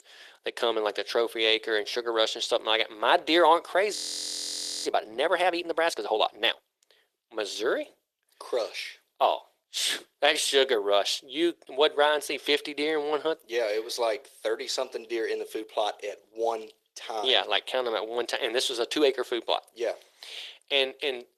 that come in like the Trophy Acre and Sugar Rush and something like that. My deer aren't crazy about it. Never have eaten the brassicas a whole lot. Now, Missouri? Crush. Oh that sugar rush you would ryan see 50 deer in one hunt yeah it was like 30 something deer in the food plot at one time yeah like count them at one time and this was a two acre food plot yeah and and